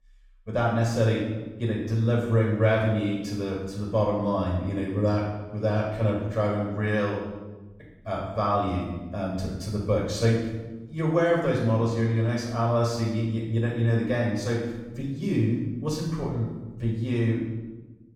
without necessarily you know delivering revenue to the to the bottom line. You know, without without kind of driving real uh, value um, to to the books. So you're aware of those models you're, you're an nice analyst you, you, you, know, you know the game so for you what's important for you